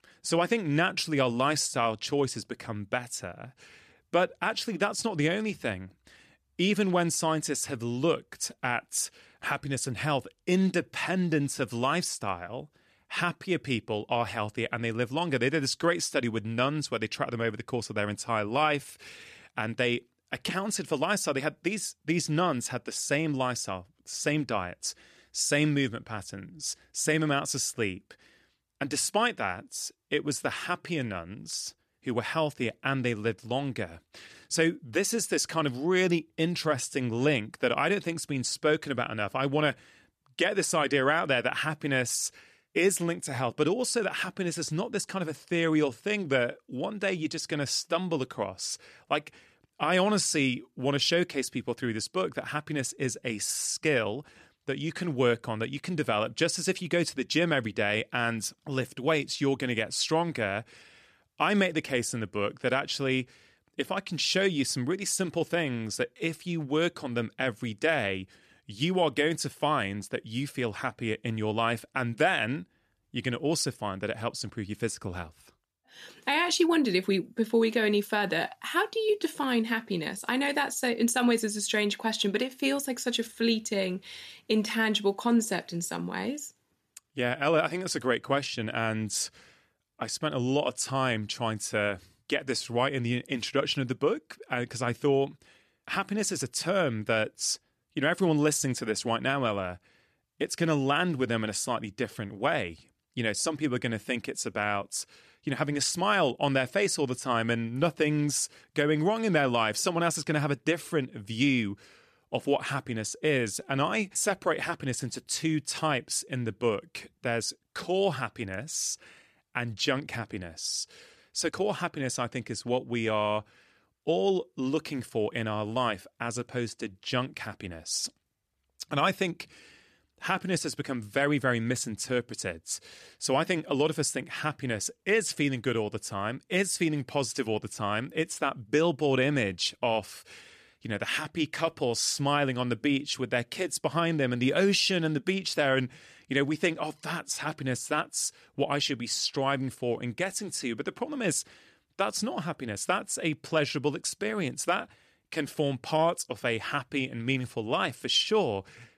So I think naturally our lifestyle choices become better. But actually, that's not the only thing. Even when scientists have looked at happiness and health, independent of lifestyle, happier people are healthier and they live longer. They did this great study with nuns where they tracked them over the course of their entire life and they accounted for lifestyle. They had these these nuns had the same lifestyle, same diet, same movement patterns, same amounts of sleep. And despite that, it was the happier nuns who were healthier and they lived longer. So, this is this kind of really interesting link that I don't think has been spoken about enough. I want to get this idea out there that happiness is linked to health, but also that happiness is not this kind of ethereal thing that one day you're just going to stumble across. Like, I honestly want to showcase people through this book that happiness is a skill. That you can work on, that you can develop, just as if you go to the gym every day and lift weights, you're gonna get stronger. I make the case in the book that actually, if I can show you some really simple things, that if you work on them every day, you are going to find that you feel happier in your life. And then you're gonna also find that it helps improve your physical health i actually wondered if we before we go any further how do you define happiness i know that's a, in some ways is a strange question but it feels like such a fleeting intangible concept in some ways yeah ella i think that's a great question and i spent a lot of time trying to get this right in the introduction of the book because uh, i thought happiness is a term that you know everyone listening to this right now ella it's going to land with them in a slightly different way you know some people are going to think it's about you know having a smile on their face all the time and nothing's going wrong in their life someone else is going to have a different view of what happiness is and i separate happiness into two types in the book there's core happiness and junk happiness so core happiness i think is what we are all looking for in our life as opposed to junk happiness and i think happiness has become very very misinterpreted so i think a lot of us think happiness is feeling good all the time is feeling positive all the time it's that billboard image of you know the happy couple smiling on the beach with their kids behind them and the ocean and the beach there and you know we think oh that's happiness that's what i should be striving for and getting to but the problem is that's not happiness that's a pleasurable experience that can form part of a happy and meaningful life for sure